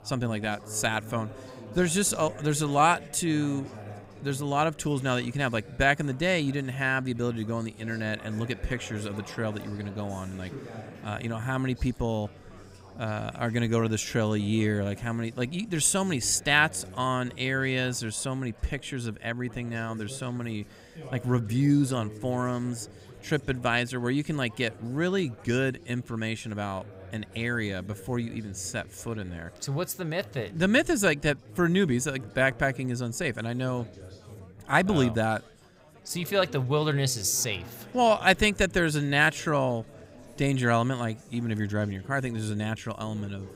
something like that, sat phone. There's just a, there's a lot to, there's a lot of tools now that you can have. Like back in the day, you didn't have the ability to go on the internet and look at pictures of the trail that you were gonna go on, and like, uh, you know, how many people uh, are gonna go to this trail a year? Like how many? Like you, there's so many stats on areas. There's so many pictures of everything now. There's so many, like reviews on forums tripadvisor where you can like get really good information about an area before you even set foot in there so what's the myth that- the myth is like that for newbies like backpacking is unsafe and i know i believe oh. that so you feel like the wilderness is safe well i think that there's a natural danger element like even if you're driving your car i think there's a natural element of,